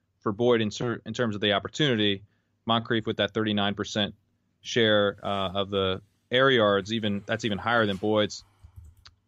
for Boyd in, cer- in terms of the opportunity. Moncrief with that 39% share uh, of the area yards, even, that's even higher than Boyd's,